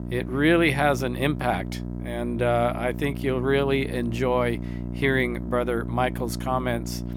it really has an impact. And uh, I think you'll really enjoy hearing Brother Michael's comments